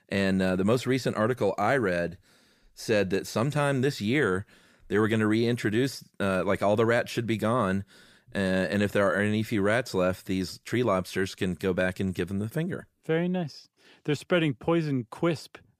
and uh, the most recent article i read said that sometime this year they were going to reintroduce uh, like all the rats should be gone uh, and if there are any few rats left these tree lobsters can go back and give them the finger very nice they're spreading poison quisp